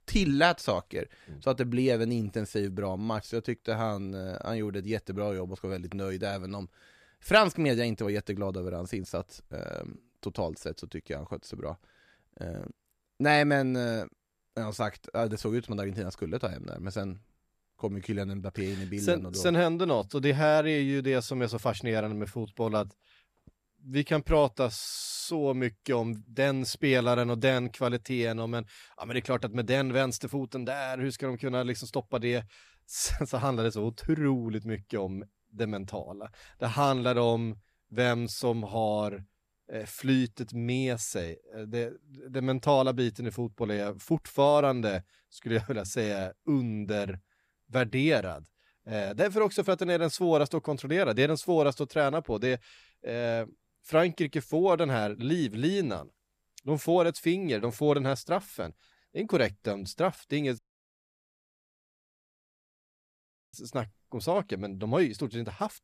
tillät saker mm. Så att det blev en intensiv, bra match, så jag tyckte han, han gjorde ett jättebra jobb och ska vara väldigt nöjd även om Fransk media inte var jätteglad över hans insats Totalt sett så tycker jag han skötte sig bra Nej men, jag har sagt, det såg ut som att Argentina skulle ta hem där. men sen kom ju killen Mbappé in i bilden Sen, då... sen hände något, och det här är ju det som är så fascinerande med fotboll, att vi kan prata så mycket om den spelaren och den kvaliteten, om ja men det är klart att med den vänsterfoten där, hur ska de kunna liksom stoppa det? Sen så handlar det så otroligt mycket om det mentala. Det handlar om vem som har eh, flytet med sig. Den mentala biten i fotboll är fortfarande, skulle jag vilja säga, undervärderad. Eh, därför också för att den är den svåraste att kontrollera, det är den svåraste att träna på. Det eh, Frankrike får den här livlinan, de får ett finger, de får den här straffen. Det är en korrekt dömd straff, det är inget snack om saker men de har ju i stort sett inte